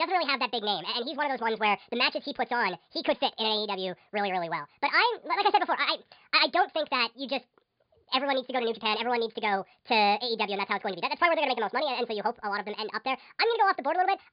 really have that big name, and he's one of those ones where the matches he puts on he could fit in an AEW really really well but i like i said before I, I i don't think that you just everyone needs to go to new japan everyone needs to go to aew and that's how it's going to be that, that's probably where they're going to make the most money and, and so you hope a lot of them end up there i'm going to go off the board a little bit